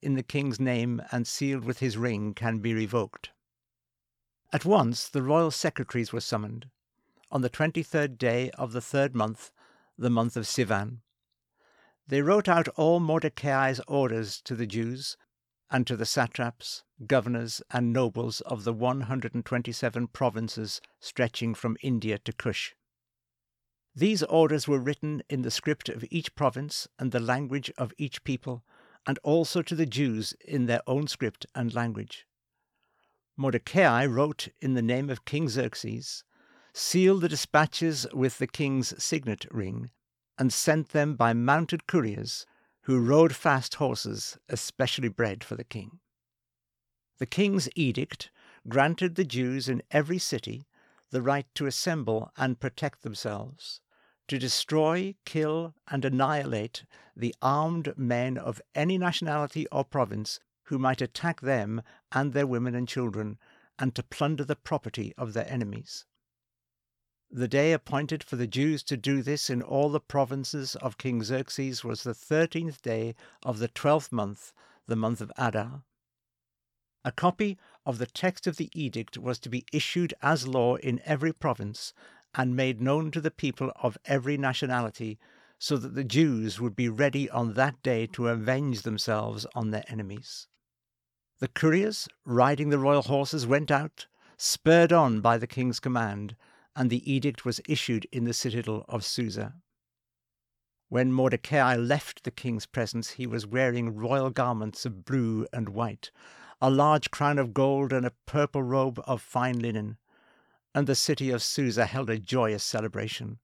in the king's name and sealed with his ring can be revoked. At once the royal secretaries were summoned. On the twenty third day of the third month, the month of Sivan. They wrote out all Mordecai's orders to the Jews, and to the satraps, governors, and nobles of the one hundred and twenty-seven provinces stretching from India to Cush. These orders were written in the script of each province and the language of each people, and also to the Jews in their own script and language. Mordecai wrote in the name of King Xerxes, Sealed the dispatches with the king's signet ring, and sent them by mounted couriers who rode fast horses especially bred for the king. The king's edict granted the Jews in every city the right to assemble and protect themselves, to destroy, kill, and annihilate the armed men of any nationality or province who might attack them and their women and children, and to plunder the property of their enemies. The day appointed for the Jews to do this in all the provinces of King Xerxes was the thirteenth day of the twelfth month, the month of Adar. A copy of the text of the edict was to be issued as law in every province and made known to the people of every nationality, so that the Jews would be ready on that day to avenge themselves on their enemies. The couriers, riding the royal horses, went out, spurred on by the king's command. And the edict was issued in the citadel of Susa. When Mordecai left the king's presence, he was wearing royal garments of blue and white, a large crown of gold, and a purple robe of fine linen. And the city of Susa held a joyous celebration.